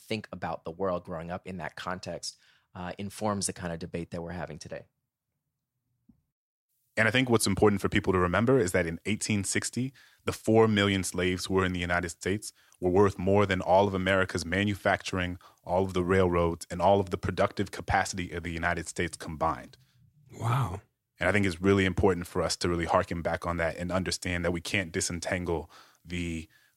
think about the world growing up in that context uh, informs the kind of debate that we're having today. And I think what's important for people to remember is that in 1860, the four million slaves who were in the United States were worth more than all of America's manufacturing, all of the railroads, and all of the productive capacity of the United States combined. Wow. And I think it's really important for us to really hearken back on that and understand that we can't disentangle the